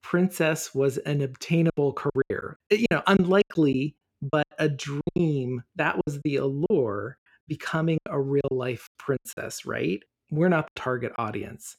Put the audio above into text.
princess was an obtainable career. You know, unlikely, but a dream. That was the allure becoming a real life princess, right? We're not the target audience